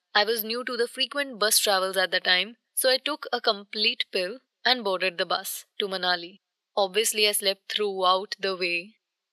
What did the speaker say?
I was new to the frequent बस travels at the time so आई टूक a complete pill and border the bus to Manali obviously I slept through out the way